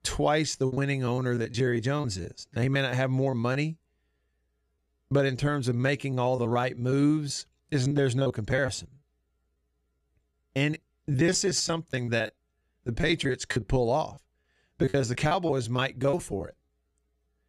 twice the winning owner that Jerry Jones is now he may not have more money but in terms of making all the right moves isn't there's no comparison and this is something that the Patriots could pull off because the Cowboys might go for it